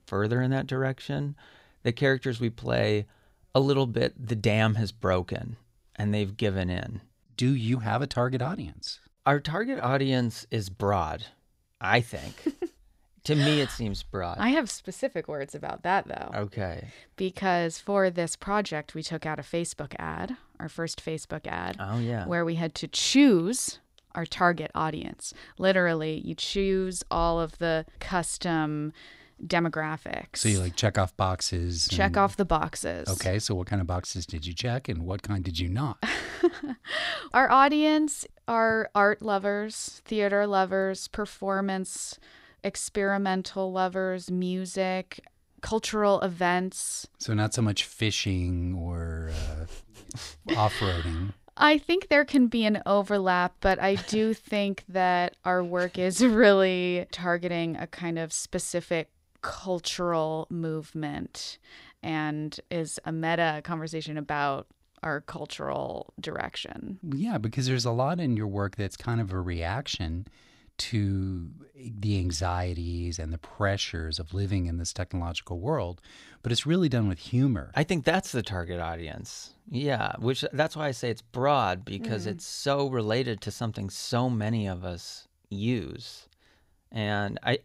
further in that direction the characters we play a little bit the dam has broken and they've given in do you have a target audience our target audience is broad i think To me, it seems broad. I have specific words about that though. Okay, because for this project, we took out a Facebook ad, our first Facebook ad. Oh yeah, where we had to choose our target audience. Literally, you choose all of the custom demographics. So you like check off boxes, check and... off the boxes. Okay, so what kind of boxes did you check? and what kind did you not? our audience are art lovers, theater lovers, performance. Experimental lovers, music, cultural events. So, not so much fishing or uh, off roading. I think there can be an overlap, but I do think that our work is really targeting a kind of specific cultural movement and is a meta conversation about our cultural direction. Yeah, because there's a lot in your work that's kind of a reaction. To the anxieties and the pressures of living in this technological world, but it's really done with humor. I think that's the target audience. Yeah. Which that's why I say it's broad because mm. it's so related to something so many of us use. And I,